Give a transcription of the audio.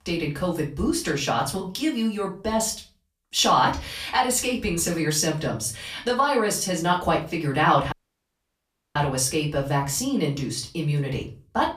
COVID booster shots will give you your best shot at escaping severe symptoms. The virus has not quite figured out how to escape a vaccine-induced immunity, but